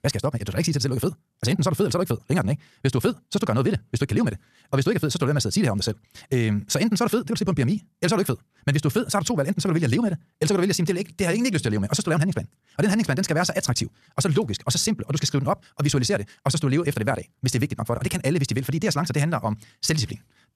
Hvad skal jeg stoppe med? Jeg ja, du skal ikke sige til dig selv, at du ikke er fed. Altså, enten så er du fed, eller så er du ikke fed. Længere er den ikke. Hvis du er fed, så skal du gøre noget ved det, hvis du ikke kan leve med det. Og hvis du ikke er fed, så står du ved med at sige det her om dig selv. Øh, så enten så er du fed, det kan du se på en BMI, Ellers så er du ikke fed. Men hvis du er fed, så har du to valg. Enten så kan du vælge at leve med det, eller så kan du vælge at sige, det har jeg egentlig ikke lyst til at leve med. Og så skal du lave en handlingsplan. Og den handlingsplan, den skal være så attraktiv, og så logisk, og så simpel, og du skal skrive den op og visualisere det. Og så skal du leve efter det hver dag, hvis det er vigtigt nok for dig. Og det kan alle, hvis de vil. Fordi deres lancer, det handler om selvdisciplin.